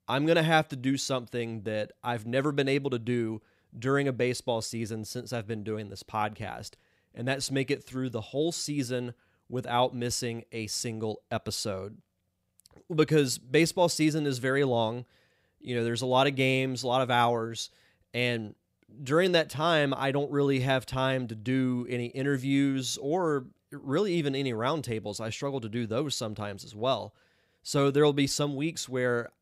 I'm going to have to do something that I've never been able to do during a baseball season since I've been doing this podcast. And that's make it through the whole season without missing a single episode. Because baseball season is very long. You know, there's a lot of games, a lot of hours. And during that time, I don't really have time to do any interviews or really even any roundtables. I struggle to do those sometimes as well. So there will be some weeks where